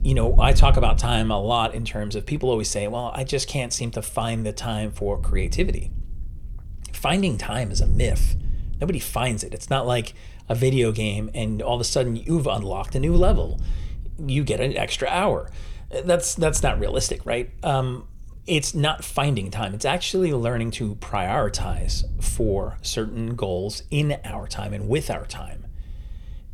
you know i talk about time a lot in terms of people always say well i just can't seem to find the time for creativity finding time is a myth nobody finds it it's not like a video game and all of a sudden you've unlocked a new level you get an extra hour that's that's not realistic right um, it's not finding time. It's actually learning to prioritize for certain goals in our time and with our time.